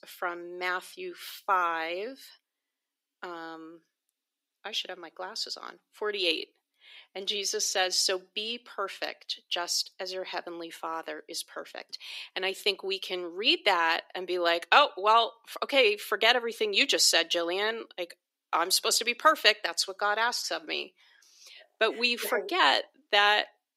from matthew 5 um i should have my glasses on 48 and Jesus says, So be perfect, just as your heavenly father is perfect. And I think we can read that and be like, Oh, well, f- okay, forget everything you just said, Jillian. Like, I'm supposed to be perfect. That's what God asks of me. But we forget that